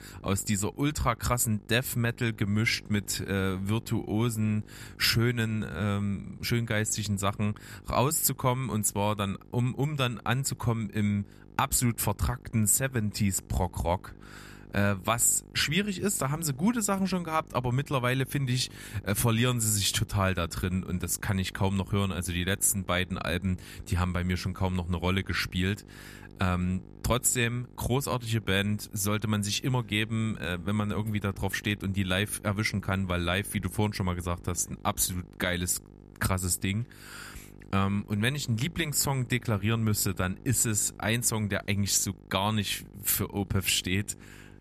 aus dieser ultra krassen Death Metal gemischt mit äh, virtuosen schönen ähm, schön Sachen rauszukommen und zwar dann um um dann anzukommen im absolut vertrackten 70s Prog Rock äh, was schwierig ist, da haben sie gute Sachen schon gehabt, aber mittlerweile finde ich, äh, verlieren sie sich total da drin und das kann ich kaum noch hören, also die letzten beiden Alben, die haben bei mir schon kaum noch eine Rolle gespielt. Ähm, trotzdem, großartige Band, sollte man sich immer geben, äh, wenn man irgendwie da drauf steht und die live erwischen kann, weil live, wie du vorhin schon mal gesagt hast, ein absolut geiles, krasses Ding. Ähm, und wenn ich einen Lieblingssong deklarieren müsste, dann ist es ein Song, der eigentlich so gar nicht für OPEF steht.